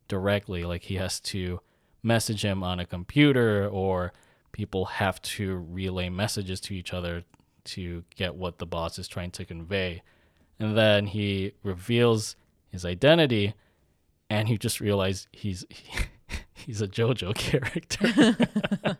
directly, like he has to message him on a computer or people have to relay messages to each other. To get what the boss is trying to convey, and then he reveals his identity, and he just realize he's he's a JoJo character.